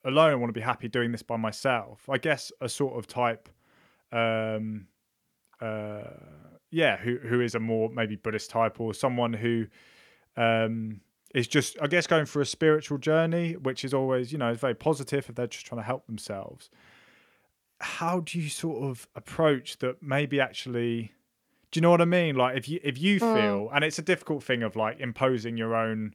alone i want to be happy doing this by myself i guess a sort of type um uh yeah who who is a more maybe buddhist type or someone who um is just i guess going for a spiritual journey which is always you know very positive if they're just trying to help themselves how do you sort of approach that maybe actually do you know what I mean? Like if you if you feel mm. and it's a difficult thing of like imposing your own